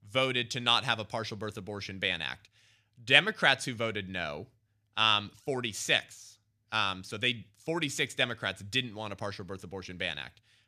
voted to not have a partial birth abortion ban act. Democrats who voted no, um, 46. Um, so they 46 democrats didn't want a partial birth abortion ban act